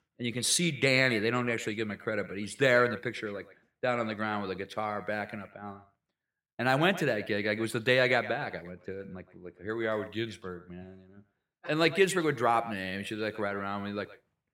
And you can see Danny. They don't actually give him a credit, but he's there in the picture, like down on the ground with a guitar backing up Alan. And I went to that gig. It was the day I got back. I went to it, and like, like here we are with Ginsburg, man. You know, and like Ginsburg would drop names. you'd like, right around. me. like,